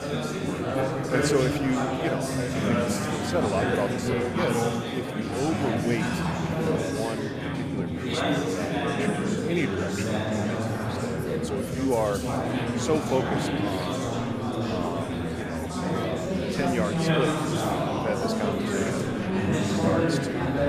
And so if you, you know, I, I think this has been said a lot, but I'll just say it again. If if you overweight, you know, one particular piece of your evaluation in any direction, you're making a mistake, right? So if you are so focused on um, you know, uh the 10-yard split, for example, we've had this conversation in regards to